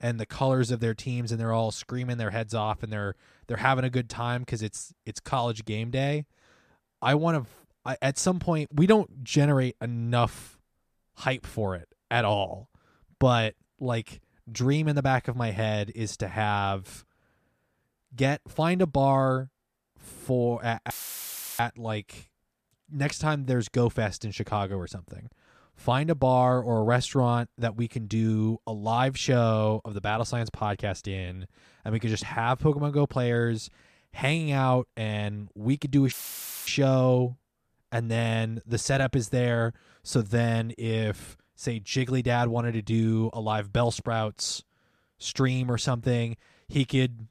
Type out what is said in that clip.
and the colors of their teams, and they're all screaming their heads off and they're they're having a good time because it's it's college game day. I want to. F- I, at some point we don't generate enough hype for it at all but like dream in the back of my head is to have get find a bar for at, at like next time there's go fest in chicago or something find a bar or a restaurant that we can do a live show of the battle science podcast in and we could just have pokemon go players hanging out and we could do a show and then the setup is there so then if say jiggly dad wanted to do a live bell sprouts stream or something he could